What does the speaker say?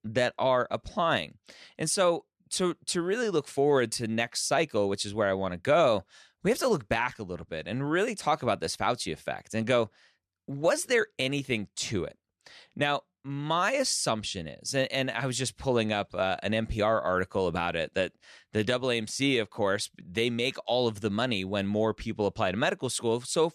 that are applying and so to, to really look forward to next cycle which is where i want to go we have to look back a little bit and really talk about this fauci effect and go was there anything to it now my assumption is, and, and I was just pulling up uh, an NPR article about it, that the WMC of course, they make all of the money when more people apply to medical school, so of